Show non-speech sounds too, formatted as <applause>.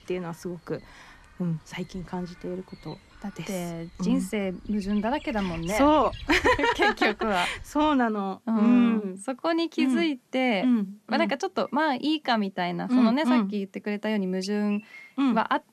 ていうのはすごく、うんうんうん、最近感じていること。だだだって人生矛盾だらけだもんね、うん、そう <laughs> 結局は <laughs> そうなのうん、うん、そこに気づいて、うんまあ、なんかちょっとまあいいかみたいなそのね、うん、さっき言ってくれたように矛盾はあっ